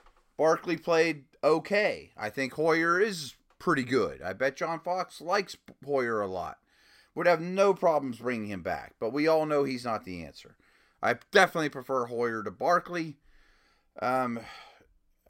Barkley played okay. I think Hoyer is. Pretty good. I bet John Fox likes Hoyer a lot. Would have no problems bringing him back. But we all know he's not the answer. I definitely prefer Hoyer to Barkley. Um,